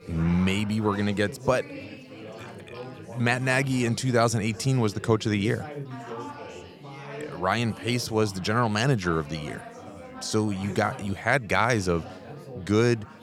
maybe we're going to get, but Matt Nagy in 2018 was the coach of the year. Ryan Pace was the general manager of the year. So you got, you had guys of good